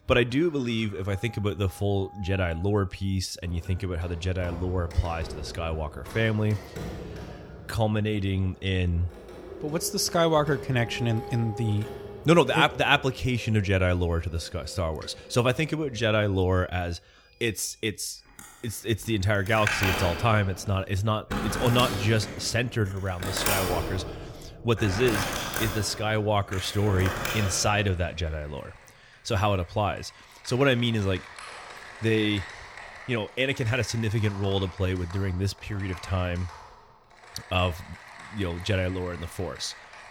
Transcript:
But I do believe if I think about the full Jedi lore piece and you think about how the Jedi lore applies to the Skywalker family culminating in but what's the skywalker connection in in the no no the app the application of jedi lore to the sky star wars so if i think about jedi lore as it's it's it's it's the entire galaxy it's all time it's not it's not it's all not just centered around the skywalkers what this is is the skywalker story inside of that jedi lore so how it applies so what i mean is like they you know anakin had a significant role to play with during this period of time of you know Jedi lore and the Force,